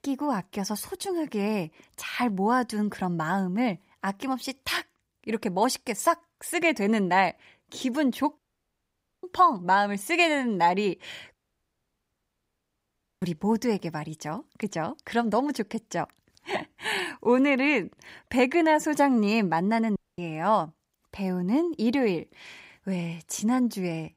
아껴서 소중하게 잘 모아둔 그런 마음을 아낌없이 탁! 이렇게 멋있게 싹! 쓰게 되는 날. 기분 좋게 펑펑 마음을 쓰게 되는 날이 꼭 우리 모두에게 말이죠. 그죠? 그럼 너무 좋겠죠? 오늘은 백은하 소장님 만나는 날이에요. 배우는 일요일. 왜, 지난주에